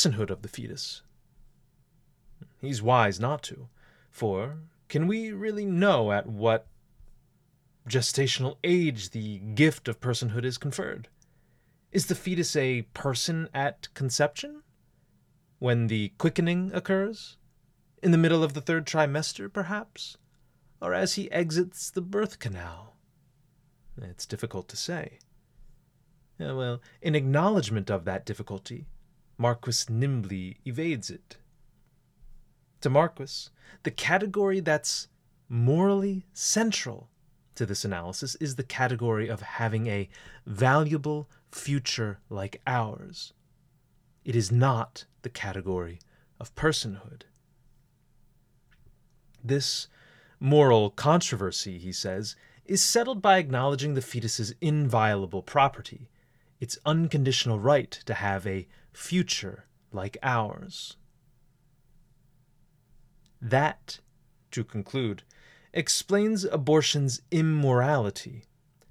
of the fetus. He's wise not to, for can we really know at what gestational age the gift of personhood is conferred? Is the fetus a person at conception when the quickening occurs in the middle of the third trimester, perhaps? Or as he exits the birth canal? It's difficult to say. Yeah, well, in acknowledgement of that difficulty, Marquis nimbly evades it. To Marquis, the category that's morally central to this analysis is the category of having a valuable future like ours. It is not the category of personhood. This moral controversy he says is settled by acknowledging the fetus's inviolable property its unconditional right to have a future like ours that to conclude explains abortion's immorality